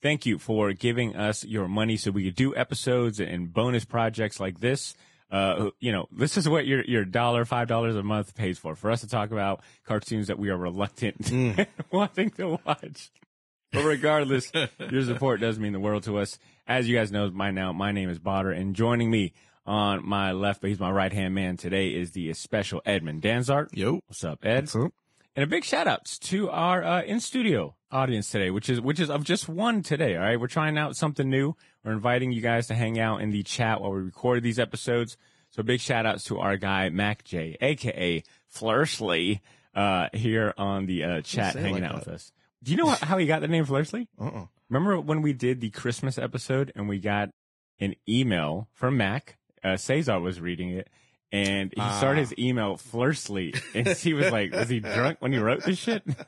thank you for giving us your money so we could do episodes and bonus projects like this. Uh, you know, this is what your, your dollar, five dollars a month pays for, for us to talk about cartoons that we are reluctant mm. wanting to watch. But regardless, your support does mean the world to us. As you guys know by now, my name is Bodder, and joining me on my left, but he's my right-hand man today, is the special Edmund Danzart. Yo. What's up, Ed? What's up? And a big shout-out to our uh, in-studio. Audience today, which is which is of just one today. All right. We're trying out something new. We're inviting you guys to hang out in the chat while we record these episodes. So big shout-outs to our guy, Mac J, aka Fleursley, uh here on the uh chat hanging like out that? with us. Do you know how he got the name Flersley? uh-uh. Remember when we did the Christmas episode and we got an email from Mac? Uh Cesar was reading it and he uh, started his email firstly and he was like was he drunk when he wrote this shit it's